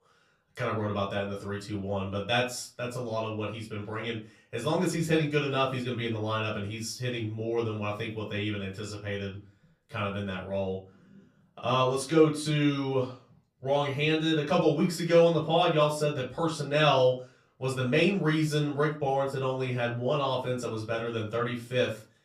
Kind of wrote about that in the three two one, but that's that's a lot of what he's been bringing. As long as he's hitting good enough, he's going to be in the lineup, and he's hitting more than what I think what they even anticipated. Kind of in that role, Uh let's go to wrong handed. A couple of weeks ago on the pod, y'all said that personnel was the main reason Rick Barnes had only had one offense that was better than thirty fifth